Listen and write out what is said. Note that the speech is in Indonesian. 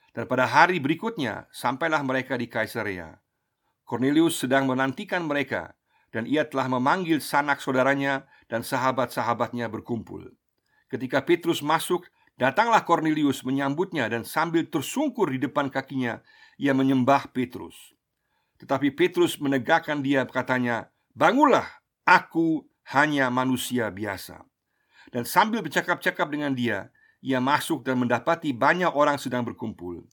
Dan pada hari berikutnya, sampailah mereka di kaisarea Cornelius sedang menantikan mereka Dan ia telah memanggil sanak saudaranya dan sahabat-sahabatnya berkumpul Ketika Petrus masuk, datanglah Cornelius menyambutnya Dan sambil tersungkur di depan kakinya, ia menyembah Petrus Tetapi Petrus menegakkan dia, katanya Bangunlah! Aku hanya manusia biasa Dan sambil bercakap-cakap dengan dia Ia masuk dan mendapati banyak orang sedang berkumpul